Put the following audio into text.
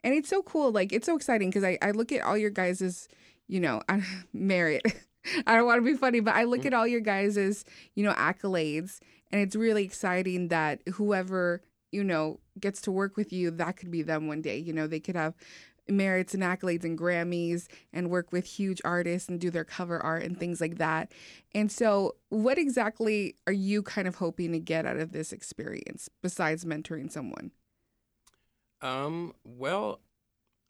and it's so cool. Like, it's so exciting, because I, I look at all your guys's, you know, merit, I don't want to be funny, but I look mm-hmm. at all your guys's, you know, accolades. And it's really exciting that whoever, you know, gets to work with you, that could be them one day, you know, they could have merits and accolades and Grammys and work with huge artists and do their cover art and things like that. And so what exactly are you kind of hoping to get out of this experience besides mentoring someone? Um well